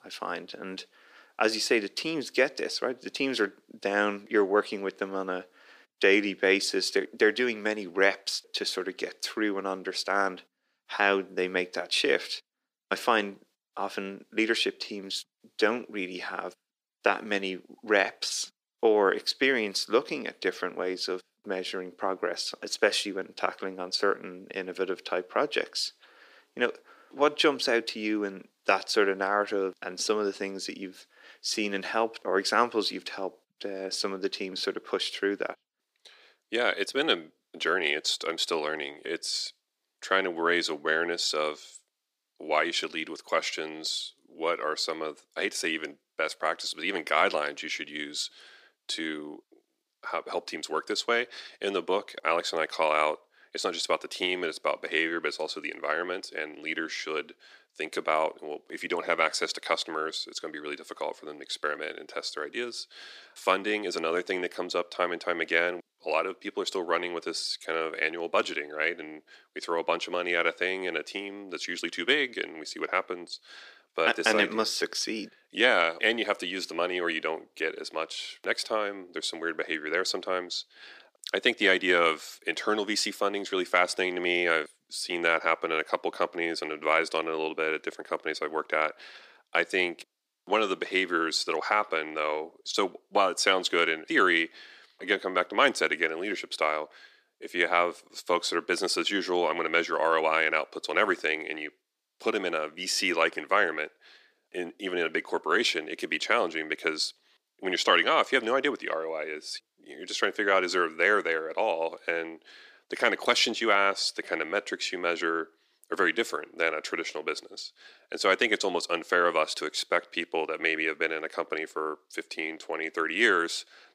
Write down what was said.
I find. And as you say, the teams get this, right? The teams are down, you're working with them on a daily basis, they're, they're doing many reps to sort of get through and understand how they make that shift i find often leadership teams don't really have that many reps or experience looking at different ways of measuring progress especially when tackling on certain innovative type projects you know what jumps out to you in that sort of narrative and some of the things that you've seen and helped or examples you've helped uh, some of the teams sort of push through that yeah it's been a journey it's i'm still learning it's Trying to raise awareness of why you should lead with questions. What are some of I hate to say even best practices, but even guidelines you should use to help teams work this way. In the book, Alex and I call out it's not just about the team it's about behavior, but it's also the environment. And leaders should think about well, if you don't have access to customers, it's going to be really difficult for them to experiment and test their ideas. Funding is another thing that comes up time and time again a lot of people are still running with this kind of annual budgeting right and we throw a bunch of money at a thing and a team that's usually too big and we see what happens but a- and decide, it must succeed yeah and you have to use the money or you don't get as much next time there's some weird behavior there sometimes i think the idea of internal vc funding is really fascinating to me i've seen that happen in a couple companies and advised on it a little bit at different companies i've worked at i think one of the behaviors that'll happen though so while it sounds good in theory Again, come back to mindset again in leadership style. If you have folks that are business as usual, I'm going to measure ROI and outputs on everything, and you put them in a VC-like environment, and even in a big corporation, it can be challenging because when you're starting off, you have no idea what the ROI is. You're just trying to figure out is there there there at all, and the kind of questions you ask, the kind of metrics you measure. Are very different than a traditional business. And so I think it's almost unfair of us to expect people that maybe have been in a company for 15, 20, 30 years